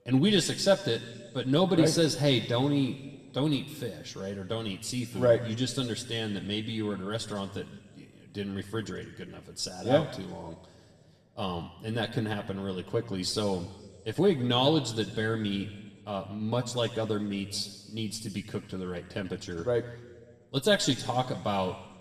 and we just accept it. But nobody right. says, "Hey, don't eat." Don't eat fish, right, or don't eat seafood. Right. You just understand that maybe you were at a restaurant that didn't refrigerate it good enough; it sat yeah. out too long, um, and that can happen really quickly. So, if we acknowledge that bear meat, uh, much like other meats, needs to be cooked to the right temperature, right? Let's actually talk about,